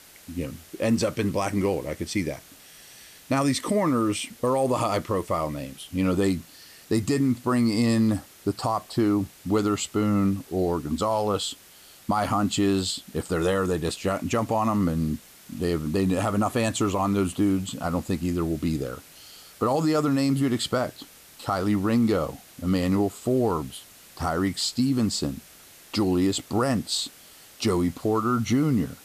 you know, ends up in black and gold. I could see that. Now these corners are all the high profile names. You know they, they didn't bring in the top two Witherspoon or Gonzalez. My hunch is if they're there, they just jump on them and they have, they have enough answers on those dudes. I don't think either will be there. But all the other names you'd expect: Kylie Ringo, Emmanuel Forbes, Tyreek Stevenson. Julius Brents, Joey Porter Jr.,